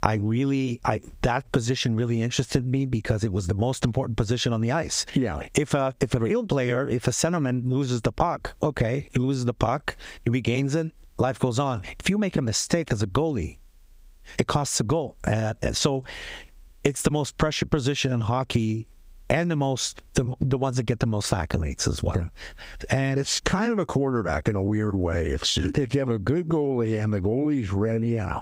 I really, I that position really interested me because it was the most important position on the ice. Yeah. If a if a real player, if a centerman loses the puck, okay, he loses the puck, he regains it, life goes on. If you make a mistake as a goalie, it costs a goal, and so it's the most pressured position in hockey, and the most the the ones that get the most accolades as well. Yeah. And it's kind of a quarterback in a weird way. It's if, if you have a good goalie and the goalie's ready. Out